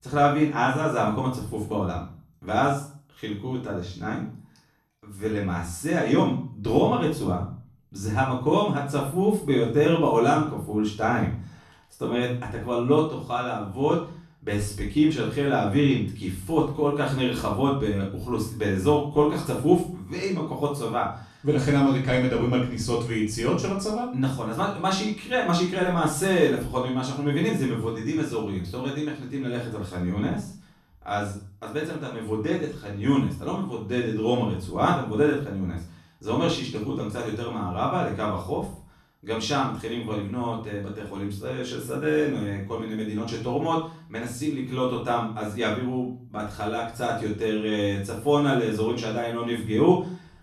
צריך להבין, עזה זה המקום הצפוף בעולם. ואז חילקו אותה לשניים. ולמעשה היום, דרום הרצועה, זה המקום הצפוף ביותר בעולם כפול שתיים. זאת אומרת, אתה כבר לא תוכל לעבוד בהספקים של חיל האוויר עם תקיפות כל כך נרחבות באוכלוס... באזור כל כך צפוף, ועם הכוחות צבא. ולכן האמריקאים מדברים על כניסות ויציאות של הצבא? נכון, אז מה, מה שיקרה, מה שיקרה למעשה, לפחות ממה שאנחנו מבינים, זה מבודדים אזוריים. זאת אומרת, אם החליטים ללכת על חאן אז... אז בעצם אתה מבודד את חני יונס, אתה לא מבודד את דרום הרצועה, אתה מבודד את חני יונס. זה אומר שישלחו אותם קצת יותר מערבה לקו החוף. גם שם מתחילים כבר לבנות בתי חולים של שדן, כל מיני מדינות שתורמות, מנסים לקלוט אותם, אז יעבירו בהתחלה קצת יותר צפונה, לאזורים שעדיין לא נפגעו,